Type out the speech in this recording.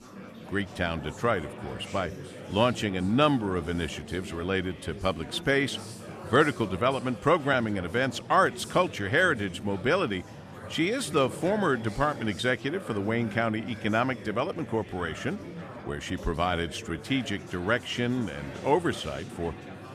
Greektown, Detroit, of course, by launching a number of initiatives related to public space, vertical development, programming and events, arts, culture, heritage, mobility. She is the former department executive for the Wayne County Economic Development Corporation, where she provided strategic direction and oversight for